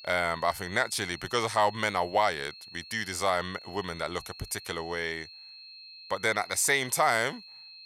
But I think naturally, because of how men are wired, we do desire women that look a particular way. But then at the same time,